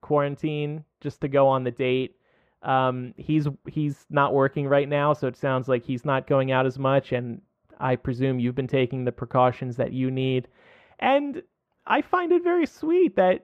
quarantine just to go on the date. Um, he's he's not working right now, so it sounds like he's not going out as much and i presume you've been taking the precautions that you need and i find it very sweet that